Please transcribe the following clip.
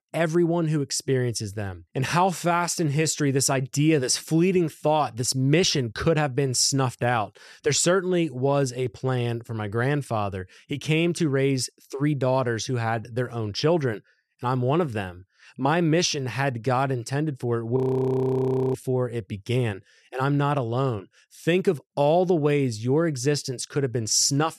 everyone who experiences them. And how fast in history this idea, this fleeting thought, this mission could have been snuffed out. There certainly was a plan for my grandfather. He came to Raise three daughters who had their own children, and I'm one of them. My mission, had God intended for it, would before it began. And I'm not alone. Think of all the ways your existence could have been